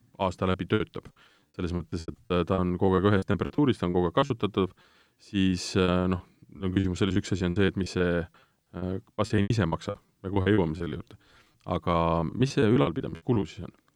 aasta läbi töötab , selles mõttes , et ta on kogu aeg ühes temperatuuris , ta on kogu aeg kasutatav , siis noh , nüüd on küsimus selles üks asi on see , et mis see bassein ise maksab , me kohe jõuame selle juurde . aga mis see ülalpidamiskulu siis on ?